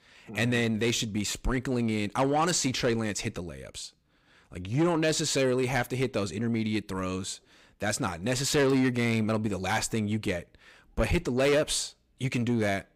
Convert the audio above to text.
And then they should be sprinkling in. I want to see Trey Lance hit the layups. Like you don't necessarily have to hit those intermediate throws. That's not necessarily your game. That'll be the last thing you get. But hit the layups, you can do that